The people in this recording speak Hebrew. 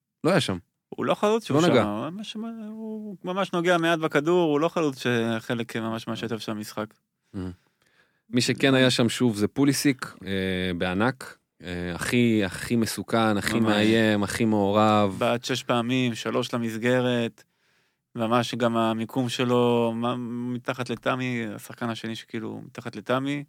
לא היה שם. הוא לא חלוץ שהוא לא שם, הוא ממש, הוא ממש נוגע מעט בכדור, הוא לא חלוץ שחלק ממש מהשטו של המשחק. Mm-hmm. מי שכן היה שם שוב זה פוליסיק, אה, בענק. הכי, אה, הכי מסוכן, ממש... הכי מאיים, הכי מעורב. בעד שש פעמים, שלוש למסגרת. ממש גם המיקום שלו, מה, מתחת לתמי, השחקן השני שכאילו, מתחת לתמי.